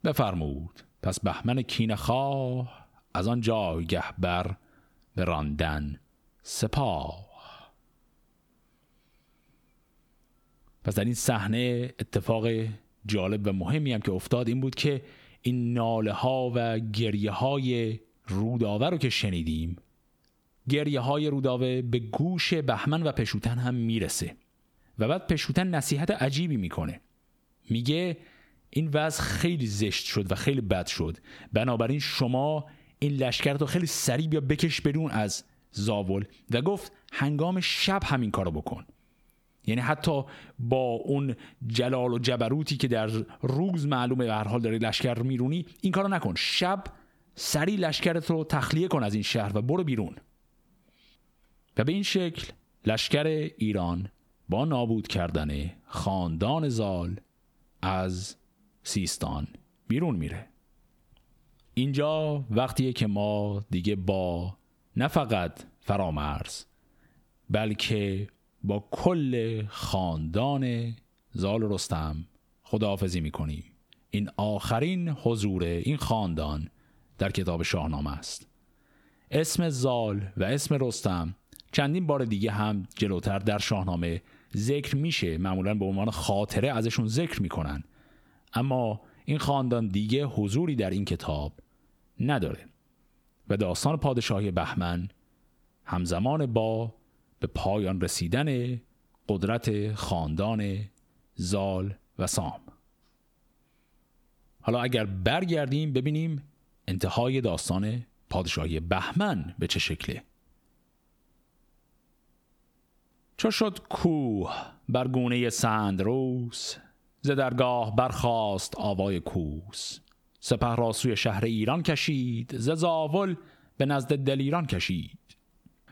بفرمود پس بهمن کینه خواه از آن جایگه بر راندن سپاه پس در این صحنه اتفاق جالب و مهمی هم که افتاد این بود که این ناله ها و گریه های روداوه رو که شنیدیم گریه های روداوه به گوش بهمن و پشوتن هم میرسه و بعد پشوتن نصیحت عجیبی میکنه میگه این وضع خیلی زشت شد و خیلی بد شد بنابراین شما این لشکرتو خیلی سریع بیا بکش برون از زاول و گفت هنگام شب همین کارو بکن یعنی حتی با اون جلال و جبروتی که در روز معلومه و هر حال داره لشکر میرونی این کارو نکن شب سری لشکرت رو تخلیه کن از این شهر و برو بیرون و به این شکل لشکر ایران با نابود کردن خاندان زال از سیستان بیرون میره اینجا وقتی که ما دیگه با نه فقط فرامرز بلکه با کل خاندان زال و رستم خداحافظی میکنیم این آخرین حضور این خاندان در کتاب شاهنامه است اسم زال و اسم رستم چندین بار دیگه هم جلوتر در شاهنامه ذکر میشه معمولا به عنوان خاطره ازشون ذکر میکنن اما این خاندان دیگه حضوری در این کتاب نداره و داستان پادشاهی بهمن همزمان با به پایان رسیدن قدرت خاندان زال و سام حالا اگر برگردیم ببینیم انتهای داستان پادشاهی بهمن به چه شکله چو شد کوه بر گونه سندروس ز درگاه برخاست آوای کوس سپه را سوی شهر ایران کشید ززاول زاول به نزد دل ایران کشید